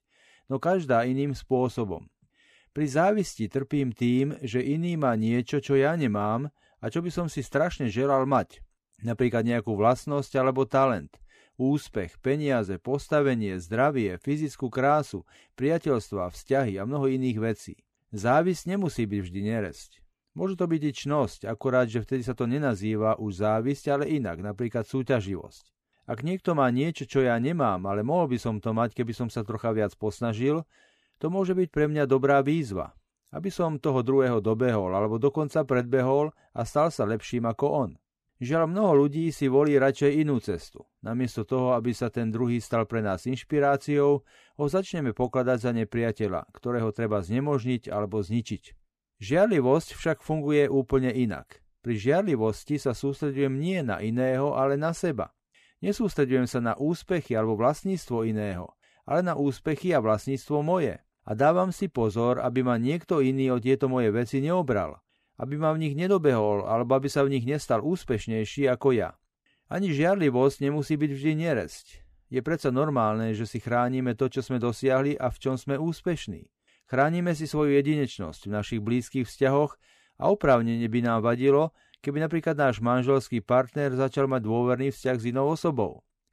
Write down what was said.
no každá iným spôsobom. Pri závisti trpím tým, že iný má niečo, čo ja nemám a čo by som si strašne želal mať. Napríklad nejakú vlastnosť alebo talent, úspech, peniaze, postavenie, zdravie, fyzickú krásu, priateľstva, vzťahy a mnoho iných vecí. Závisť nemusí byť vždy neresť. Môže to byť i čnosť, akurát, že vtedy sa to nenazýva už závisť, ale inak, napríklad súťaživosť. Ak niekto má niečo, čo ja nemám, ale mohol by som to mať, keby som sa trocha viac posnažil, to môže byť pre mňa dobrá výzva, aby som toho druhého dobehol, alebo dokonca predbehol a stal sa lepším ako on. Žiaľ, mnoho ľudí si volí radšej inú cestu. Namiesto toho, aby sa ten druhý stal pre nás inšpiráciou, ho začneme pokladať za nepriateľa, ktorého treba znemožniť alebo zničiť. Žiarlivosť však funguje úplne inak. Pri žiarlivosti sa sústredujem nie na iného, ale na seba. Nesústredujem sa na úspechy alebo vlastníctvo iného, ale na úspechy a vlastníctvo moje. A dávam si pozor, aby ma niekto iný o tieto moje veci neobral, aby ma v nich nedobehol, alebo aby sa v nich nestal úspešnejší ako ja. Ani žiarlivosť nemusí byť vždy nerezť. Je predsa normálne, že si chránime to, čo sme dosiahli a v čom sme úspešní. Chránime si svoju jedinečnosť v našich blízkych vzťahoch a upravne by nám vadilo, keby napríklad náš manželský partner začal mať dôverný vzťah s inou osobou.